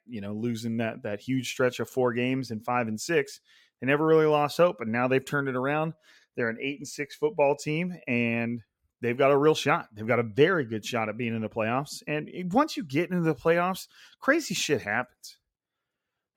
you know losing that, that huge stretch of four games and five and six they never really lost hope and now they've turned it around they're an eight and six football team and they've got a real shot they've got a very good shot at being in the playoffs and once you get into the playoffs crazy shit happens